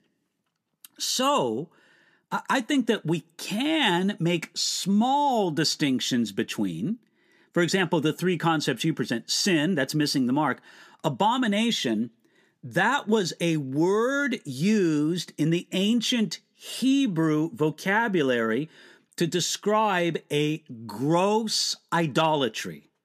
So I think that we can make small distinctions between. For example, the three concepts you present: sin, that's missing the mark, abomination. That was a word used in the ancient Hebrew vocabulary to describe a gross idolatry.